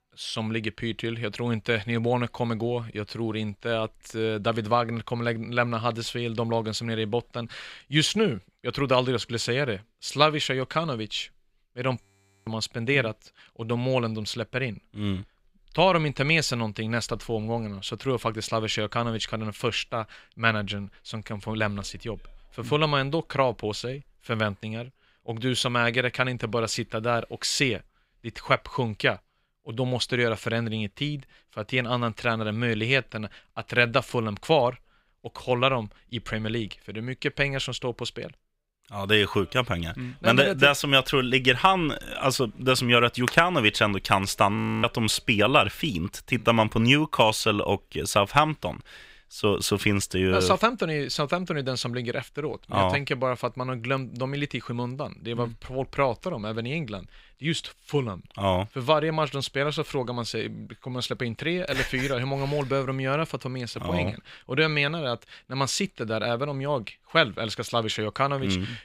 som ligger pyrtill. Jag tror inte Newborn kommer gå, jag tror inte att eh, David Wagner kommer lä- lämna Huddersfield, de lagen som är nere i botten. Just nu, jag trodde aldrig jag skulle säga det, Slavisha Jokanovic, med de som man har spenderat och de målen de släpper in. Mm. Tar de inte med sig någonting nästa två omgångarna, så tror jag faktiskt att Jokanovic kan vara den första managern som kan få lämna sitt jobb. För Fulham har ändå krav på sig, förväntningar Och du som ägare kan inte bara sitta där och se ditt skepp sjunka Och då måste du göra förändring i tid För att ge en annan tränare möjligheten att rädda Fulham kvar Och hålla dem i Premier League För det är mycket pengar som står på spel Ja det är sjuka pengar mm. Men det, det som jag tror ligger han Alltså det som gör att Jokanovic ändå kan stanna är att de spelar fint Tittar man på Newcastle och Southampton så, så finns det ju ja, Southampton är, Southampton är den som ligger efteråt Men ja. Jag tänker bara för att man har glömt, de är lite i skymundan Det är vad folk mm. pratar om, även i England det är Just Fulham ja. För varje match de spelar så frågar man sig Kommer de släppa in tre eller fyra? Hur många mål behöver de göra för att ta med sig ja. poängen? Och det jag menar är att När man sitter där, även om jag själv älskar Slavica Jokanovic mm.